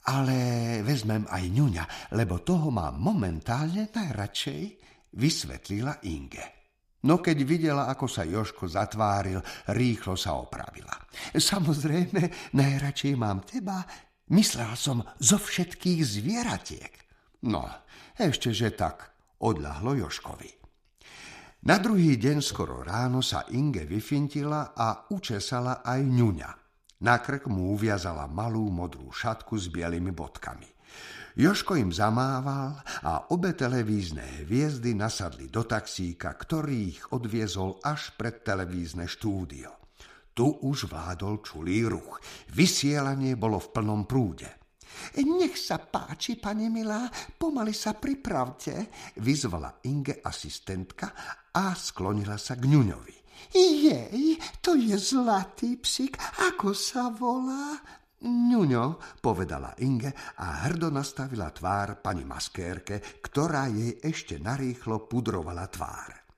ale vezmem aj ňuňa, lebo toho má momentálne najradšej, vysvetlila Inge. No keď videla, ako sa Joško zatváril, rýchlo sa opravila. Samozrejme, najradšej mám teba, myslel som zo všetkých zvieratiek. No, ešte že tak, odľahlo Joškovi. Na druhý deň skoro ráno sa Inge vyfintila a učesala aj ňuňa. Nákrek mu uviazala malú modrú šatku s bielými bodkami. Joško im zamával a obe televízne hviezdy nasadli do taxíka, ktorý ich odviezol až pred televízne štúdio. Tu už vládol čulý ruch. Vysielanie bolo v plnom prúde. Nech sa páči, pani milá, pomaly sa pripravte, vyzvala Inge asistentka a sklonila sa k ňuňovi. Jej, to je zlatý psík, ako sa volá? ňuňo, povedala Inge a hrdo nastavila tvár pani maskérke, ktorá jej ešte narýchlo pudrovala tvár.